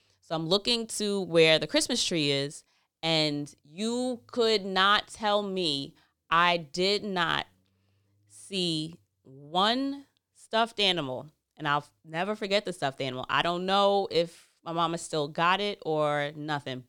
So I'm looking to where the Christmas tree is, and you could not tell me I did not see one stuffed animal, and I'll f- never forget the stuffed animal. I don't know if my mama still got it or nothing,